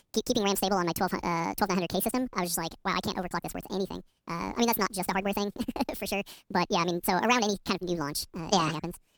keeping RAM stable on my uh, 12900K system I was just like wow I can't overclock this worth anything uh, I mean that's not just a hardware thing for sure but yeah I mean so around any kind of new launch uh, yeah happens